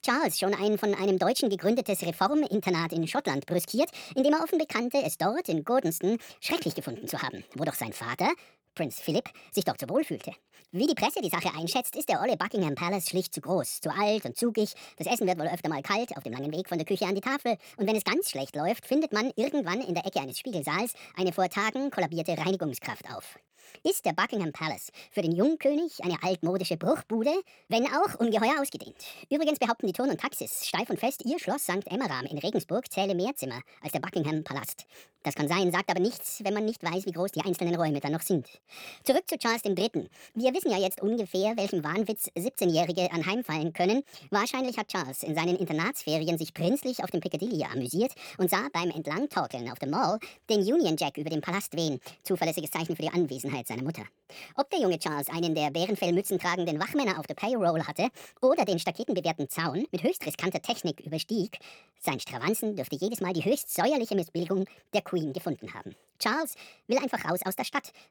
Charles schon ein von einem Deutschen gegründetes Reforminternat in Schottland brüskiert, indem er offen bekannte, es dort in Gordonston schrecklich gefunden zu haben, wo doch sein Vater, Prinz Philip, sich dort so wohl fühlte. Wie die Presse die Sache einschätzt, ist der olle Buckingham Palace schlicht zu groß, zu alt und zugig. Das Essen wird wohl öfter mal kalt auf dem langen Weg von der Küche an die Tafel. Und wenn es ganz schlecht läuft, findet man irgendwann in der Ecke eines Spiegelsaals eine vor Tagen kollabierte Reinigungskraft auf. Ist der Buckingham Palace für den Jungkönig eine altmodische Bruchbude? Wenn auch ungeheuer ausgedehnt. Übrigens behaupten die Turn und Taxis steif und fest, ihr Schloss St. Emmeram in Regensburg zähle mehr Zimmer als der Buckingham Palast. Das kann sein, sagt aber nichts, wenn man nicht weiß, wie groß die einzelnen Räume dann noch sind. Zurück zu Charles III. Wir wissen ja jetzt ungefähr, welchem Wahnwitz 17-Jährige anheimfallen können. Wahrscheinlich hat Charles in seinen Internatsferien sich prinzlich auf dem Piccadilly amüsiert und sah beim Entlangtorkeln auf dem Mall den Union Jack über dem Palast wehen. Zuverlässiges Zeichen für die Anwesenheit seiner Mutter. Ob der junge Charles einen der Bärenfellmützen tragenden Wachmänner auf der Payroll hatte oder den staketenbewehrten Zaun mit höchst riskanter Technik überstieg, sein Stravanzen dürfte jedes Mal die höchst säuerliche Missbilligung der Queen gefunden haben. Charles will einfach raus aus der Stadt,